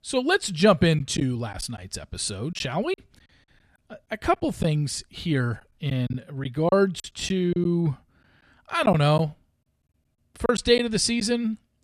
so let's jump into last night's episode shall we a couple things here in regards to, I don't know, first date of the season